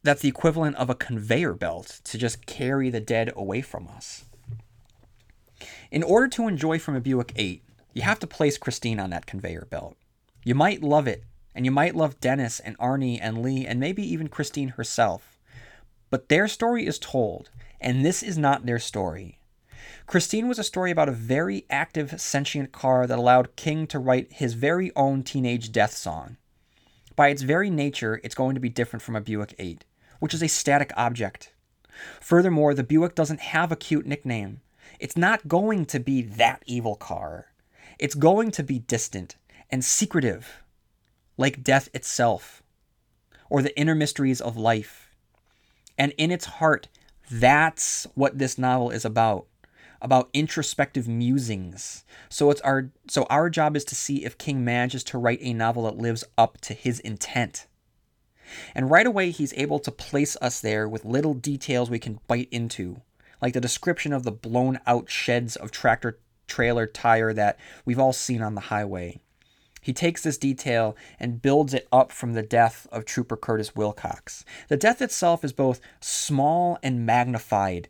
that's the equivalent of a conveyor belt to just carry the dead away from us. In order to enjoy From a Buick Eight, you have to place Christine on that conveyor belt. You might love it, and you might love Dennis and Arnie and Lee, and maybe even Christine herself, but their story is told, and this is not their story. Christine was a story about a very active, sentient car that allowed King to write his very own teenage death song. By its very nature, it's going to be different from a Buick 8, which is a static object. Furthermore, the Buick doesn't have a cute nickname. It's not going to be that evil car. It's going to be distant and secretive, like death itself or the inner mysteries of life. And in its heart, that's what this novel is about. About introspective musings. So, it's our, so our job is to see if King manages to write a novel that lives up to his intent. And right away, he's able to place us there with little details we can bite into, like the description of the blown out sheds of tractor, trailer, tire that we've all seen on the highway. He takes this detail and builds it up from the death of Trooper Curtis Wilcox. The death itself is both small and magnified